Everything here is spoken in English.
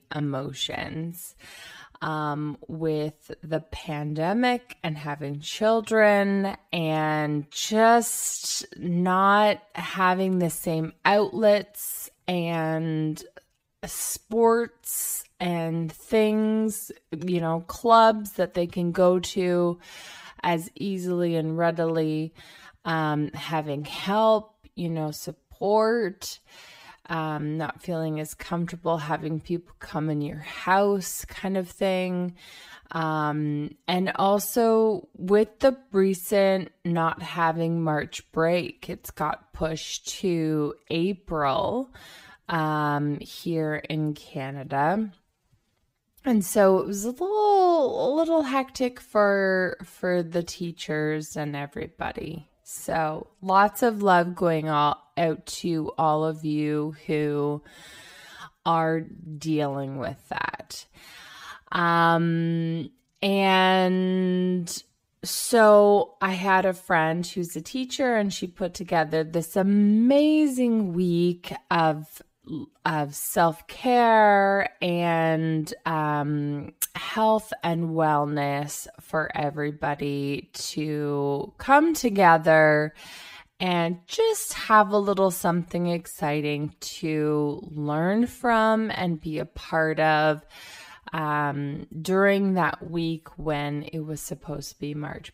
emotions um, with the pandemic and having children and just not having the same outlets and. Sports and things, you know, clubs that they can go to as easily and readily, um, having help, you know, support, um, not feeling as comfortable having people come in your house kind of thing. Um, and also, with the recent not having March break, it's got pushed to April um, here in Canada and so it was a little a little hectic for for the teachers and everybody so lots of love going out to all of you who are dealing with that um and so I had a friend who's a teacher and she put together this amazing week of of self-care and um, health and wellness for everybody to come together and just have a little something exciting to learn from and be a part of um, during that week when it was supposed to be March